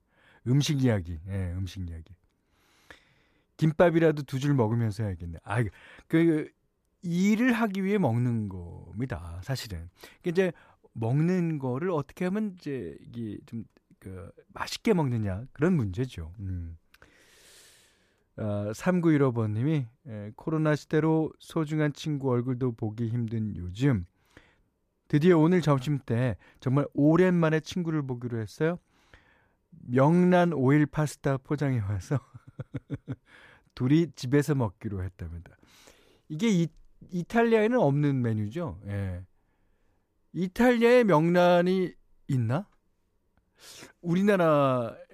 음식 이야기, 예, 음식 이야기. 김밥이라도 두줄 먹으면서 해야겠네. 아, 그 일을 하기 위해 먹는 겁니다. 사실은. 그러니까 이제 먹는 거를 어떻게 하면 이제 이게 좀그 맛있게 먹느냐. 그런 문제죠. 음. 삼구일오 어, 번님이 코로나 시대로 소중한 친구 얼굴도 보기 힘든 요즘 드디어 오늘 점심 때 정말 오랜만에 친구를 보기로 했어요. 명란 오일 파스타 포장해 와서 둘이 집에서 먹기로 했다니다 이게 이, 이탈리아에는 없는 메뉴죠. 에. 이탈리아에 명란이 있나?